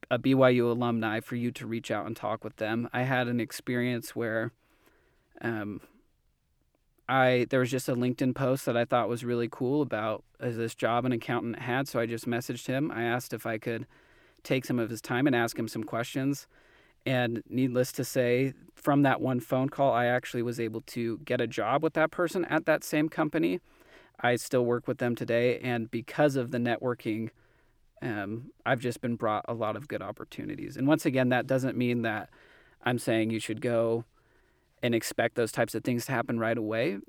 a BYU alumni for you to reach out and talk with them. I had an experience where, um, i there was just a linkedin post that i thought was really cool about this job an accountant had so i just messaged him i asked if i could take some of his time and ask him some questions and needless to say from that one phone call i actually was able to get a job with that person at that same company i still work with them today and because of the networking um, i've just been brought a lot of good opportunities and once again that doesn't mean that i'm saying you should go and expect those types of things to happen right away,